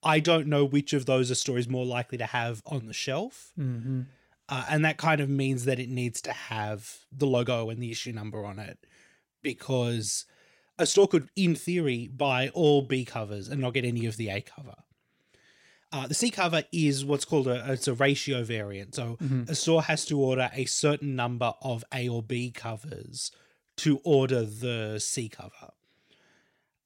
i don't know which of those are stories more likely to have on the shelf mm-hmm. uh, and that kind of means that it needs to have the logo and the issue number on it because a store could in theory buy all b covers and not get any of the a cover uh, the C cover is what's called a it's a ratio variant. So mm-hmm. a store has to order a certain number of A or B covers to order the C cover,